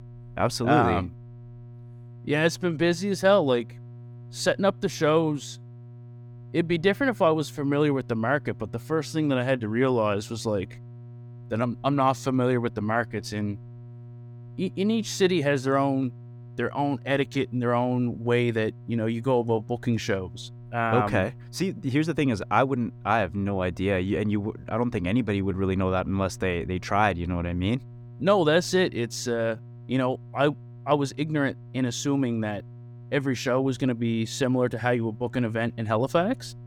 Absolutely. Um, yeah, it's been busy as hell, like setting up the shows. It'd be different if I was familiar with the market, but the first thing that I had to realize was like that I'm I'm not familiar with the markets, and in each city has their own their own etiquette and their own way that you know you go about booking shows. Um, Okay, see, here's the thing: is I wouldn't, I have no idea, and you, I don't think anybody would really know that unless they they tried. You know what I mean? No, that's it. It's uh, you know, I I was ignorant in assuming that. Every show was going to be similar to how you would book an event in Halifax.